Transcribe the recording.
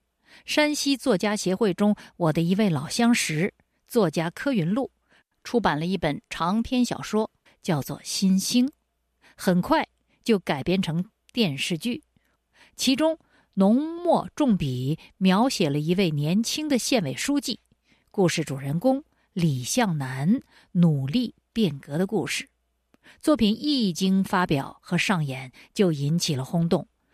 ，山西作家协会中我的一位老相识作家柯云路出版了一本长篇小说。叫做《新星》，很快就改编成电视剧，其中浓墨重笔描写了一位年轻的县委书记，故事主人公李向南努力变革的故事。作品一经发表和上演，就引起了轰动